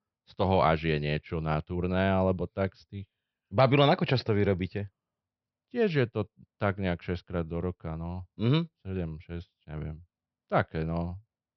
z toho až je niečo natúrne, alebo tak z tých. Babylon, ako často vyrobíte? Tiež je to tak nejak 6 krát do roka, no. 7, mm-hmm. 6, neviem. Také, no.